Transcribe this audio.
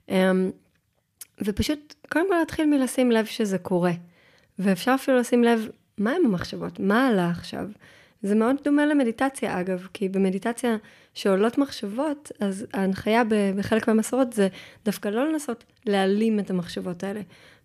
ופשוט קודם כל להתחיל מלשים לב שזה קורה. ואפשר אפילו לשים לב מה עם המחשבות, מה עלה עכשיו. זה מאוד דומה למדיטציה אגב, כי במדיטציה שעולות מחשבות, אז ההנחיה בחלק מהמסורות זה דווקא לא לנסות להעלים את המחשבות האלה.